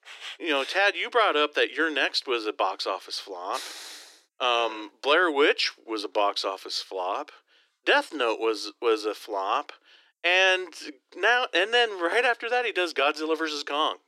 you know tad you brought up that your next was a box office flop um blair witch was a box office flop death note was was a flop and now, and then, right after that, he does God delivers his Kong.